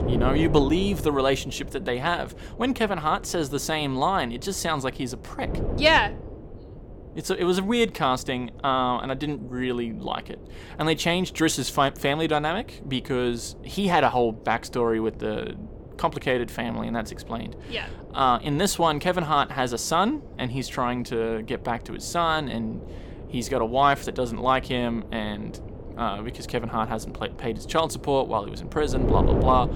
You know, you believe the relationship that they have. When Kevin Hart says the same line, it just sounds like he's a prick. Yeah. It's a, it was a weird casting, uh, and I didn't really like it. And they changed Driss's fi- family dynamic because he had a whole backstory with the complicated family, and that's explained. Yeah. Uh, in this one, Kevin Hart has a son, and he's trying to get back to his son, and he's got a wife that doesn't like him, and uh, because Kevin Hart hasn't pay- paid his child support while he was in prison, blah, blah, blah.